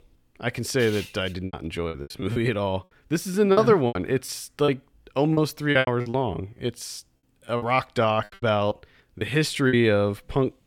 I can say that I did not enjoy this movie at all. This is another yeah. one. It's like almost three hours long. It's a rock doc about the history of punk